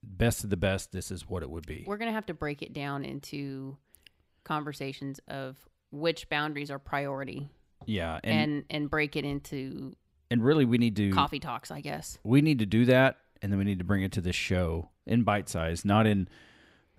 best of the best this is what it would be. we're gonna have to break it down into conversations of which boundaries are priority yeah and, and and break it into and really we need to coffee talks i guess we need to do that and then we need to bring it to the show in bite size not in